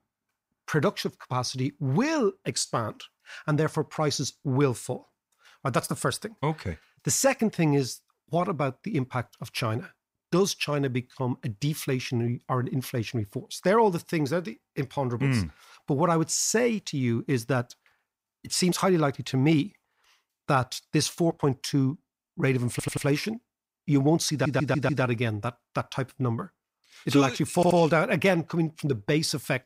production capacity will expand and therefore prices will fall. Well, that's the first thing. Okay. The second thing is what about the impact of China? Does China become a deflationary or an inflationary force? They're all the things, they're the imponderables. Mm. But what I would say to you is that it seems highly likely to me that this 4.2 rate of inflation, you won't see that again. That that type of number, it'll so the, actually fall down again, coming from the base